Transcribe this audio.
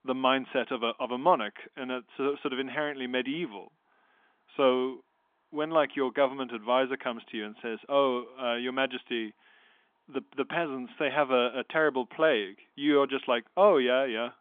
the mindset of a of a monarch and it's a, sort of inherently medieval so when like your government advisor comes to you and says oh uh, your majesty the the peasants they have a, a terrible plague you're just like oh yeah yeah